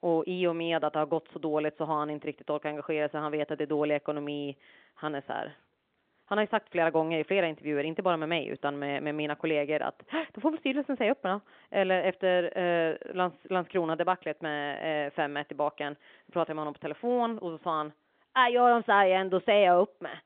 och i och med att det har gått så dåligt så har han inte riktigt orkat engagera sig. Han vet att det är dålig ekonomi. Han är så här, Han har ju sagt flera gånger i flera intervjuer, inte bara med mig utan med, med mina kollegor att äh, då får väl styrelsen säga upp med, Eller efter eh, lands, Landskronadebaclet med 51 eh, tillbaka Då Pratade med honom på telefon och så sa han, gör dem så här igen, då säger jag upp mig.